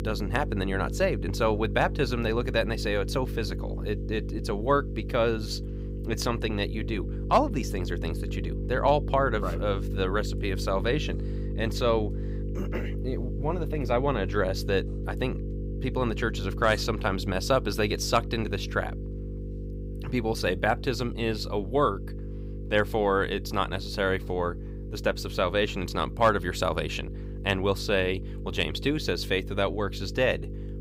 doesn't happen, then you're not saved. And so with baptism, they look at that and they say, oh, it's so physical. It, it it's a work because. It's something that you do. All of these things are things that you do. They're all part of, right. of the recipe of salvation. And so, one of the things I want to address that I think people in the churches of Christ sometimes mess up is they get sucked into this trap. People say, Baptism is a work, therefore, it's not necessary for the steps of salvation. It's not part of your salvation. And we'll say, Well, James 2 says, Faith without works is dead.